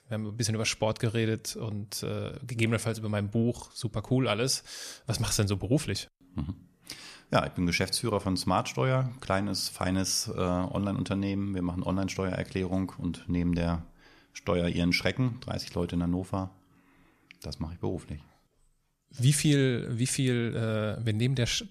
wir haben ein bisschen über Sport geredet und äh, gegebenenfalls über mein Buch, super cool alles. Was machst du denn so beruflich? Mhm. Ja, ich bin Geschäftsführer von Smart Steuer, kleines, feines äh, Online-Unternehmen. Wir machen Online-Steuererklärung und nehmen der Steuer ihren Schrecken, 30 Leute in Hannover. Das mache ich beruflich. Wie viel, wie viel, äh, wir nehmen der